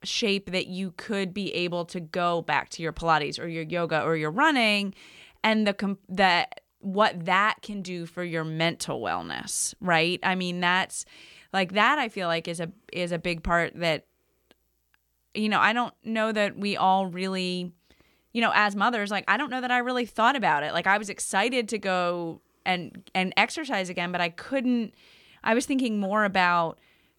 shape that you could be able to go back to your Pilates or your yoga or your running and the comp that what that can do for your mental wellness, right? I mean that's like that, I feel like is a is a big part that, you know, I don't know that we all really, you know, as mothers, like I don't know that I really thought about it. Like I was excited to go and and exercise again, but I couldn't. I was thinking more about,